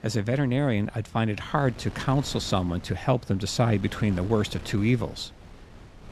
As a veterinarian, I'd find it hard to counsel someone to help them decide between the worst of two evils